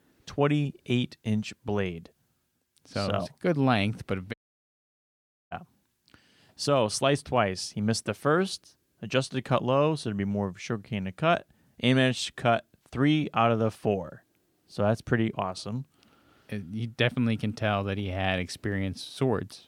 28 inch blade. So, so. it's a good length, but very Yeah. So sliced twice. He missed the first, adjusted to cut low, so it'd be more of a sugarcane to cut, and managed to cut three out of the four. So that's pretty awesome. He definitely can tell that he had experienced swords